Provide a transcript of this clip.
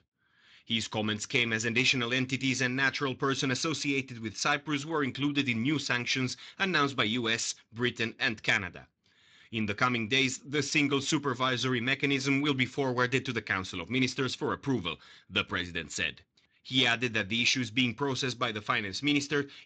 his comments came as additional entities and natural person associated with cyprus were included in new sanctions announced by us britain and canada in the coming days the single supervisory mechanism will be forwarded to the council of ministers for approval the president said he added that the issues being processed by the finance minister